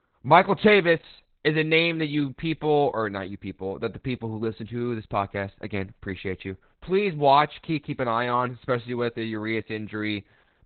Michael Chavis is a name that you people, or not you people, that the people who listen to this podcast, again, appreciate you. Please watch, keep an eye on, especially with the ureus injury.